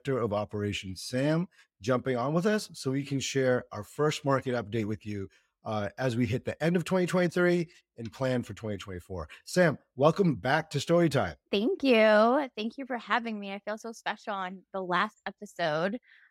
of operations, Sam, jumping on with us so we can share our first market update with you. Uh, as we hit the end of 2023 and plan for 2024 sam welcome back to story time thank you thank you for having me i feel so special on the last episode for